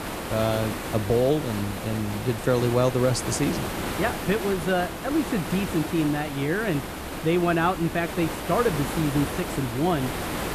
uh, a bowl and, and did fairly well the rest of the season. Yeah, Pitt was uh, at least a decent team that year, and they went out. In fact, they started the season six and one,